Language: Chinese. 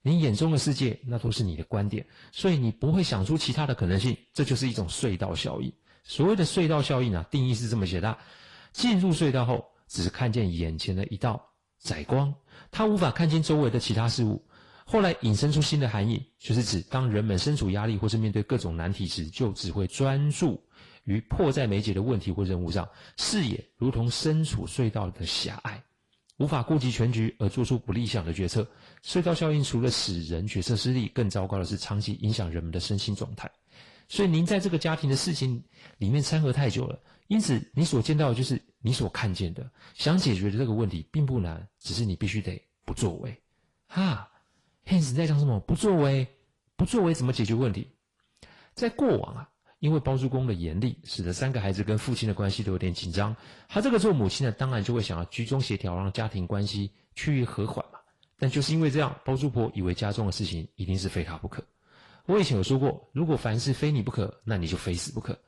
您眼中的世界，那都是你的观点，所以你不会想出其他的可能性，这就是一种隧道效应。所谓的隧道效应啊，定义是这么写的：进入隧道后，只是看见眼前的一道窄光，它无法看清周围的其他事物。后来引申出新的含义，就是指当人们身处压力或是面对各种难题时，就只会专注于迫在眉睫的问题或任务上，视野如同身处隧道的狭隘。无法顾及全局而做出不理想的决策，隧道效应除了使人决策失力，更糟糕的是长期影响人们的身心状态。所以您在这个家庭的事情里面掺和太久了，因此你所见到的就是你所看见的。想解决的这个问题并不难，只是你必须得不作为。哈 h n 在讲什么？不作为，不作为怎么解决问题？在过往啊。因为包租公的严厉，使得三个孩子跟父亲的关系都有点紧张。他这个做母亲的，当然就会想要居中协调，让家庭关系趋于和缓嘛。但就是因为这样，包租婆以为家中的事情一定是非他不可。我以前有说过，如果凡事非你不可，那你就非死不可